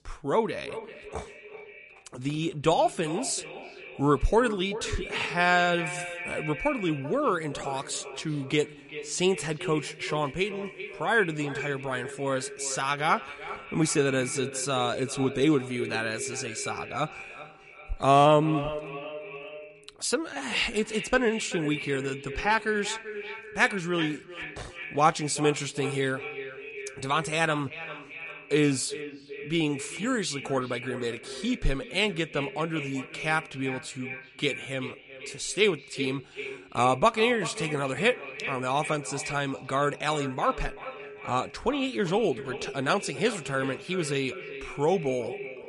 pro day. The Dolphins reportedly to have uh, reportedly were in talks to get Saints head coach Sean Payton prior to the entire Brian Flores saga. And we say that as it's uh, it's what they would view that as as a saga. Um, some uh, it's it's been an interesting week here. The the Packers Packers really watching some interesting here. Devonte Adam is being furiously quartered by Green Bay to keep him and get them under the cap to be able to get him to stay with the team. Uh, Buccaneers take another hit on the offense. This time guard, Ali Marpet, uh, 28 years old ret- announcing his retirement. He was a pro bowl